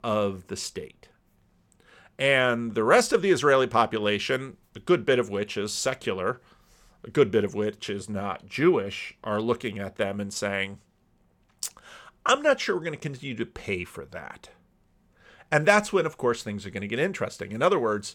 of the state. And the rest of the Israeli population, a good bit of which is secular, a good bit of which is not Jewish, are looking at them and saying, I'm not sure we're going to continue to pay for that. And that's when, of course, things are going to get interesting. In other words,